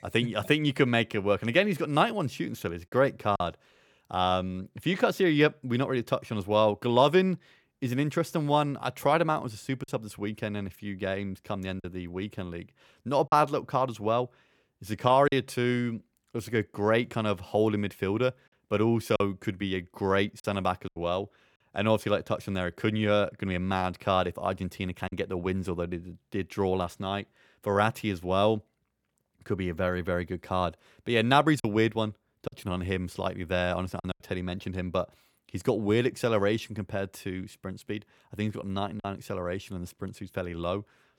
I think, I think you can make it work. And again, he's got night one shooting still. So it's a great card. Um, if you a few cuts here, yep, we're not really touched on as well. Glovin is an interesting one. I tried him out as a super sub this weekend and a few games come the end of the weekend league. Not a bad look card as well. Zakaria, too, looks like a great kind of holy midfielder, but also could be a great centre back as well. And obviously, like I touched on there, Acuna going to be a mad card if Argentina can get the wins, although they did, did draw last night. Verratti as well could be a very very good card but yeah nabri's a weird one touching on him slightly there honestly i know teddy mentioned him but he's got weird acceleration compared to sprint speed i think he's got 99 acceleration and the sprint speed's fairly low